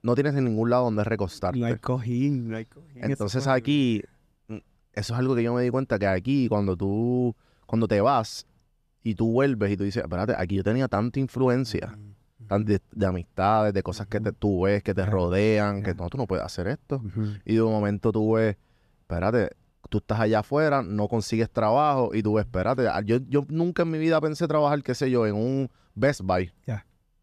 no, no tienes en ningún lado donde recostarte no hay cojín no hay cojín entonces es aquí horrible. eso es algo que yo me di cuenta que aquí cuando tú cuando te vas y tú vuelves y tú dices espérate aquí yo tenía tanta influencia mm-hmm. t- de, de amistades de cosas mm-hmm. que te, tú ves que te right. rodean yeah. que no tú no puedes hacer esto mm-hmm. y de un momento tú ves espérate tú estás allá afuera no consigues trabajo y tú ves espérate yo, yo nunca en mi vida pensé trabajar qué sé yo en un Best Buy yeah.